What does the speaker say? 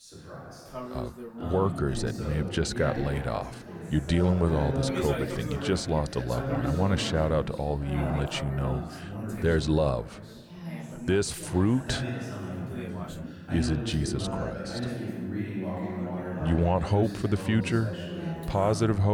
uh, workers that may have just got laid off, you're dealing with all this COVID thing, you just lost a loved one. I want to shout out to all of you and let you know there's love. This fruit is in Jesus Christ. You want hope for the future? Positive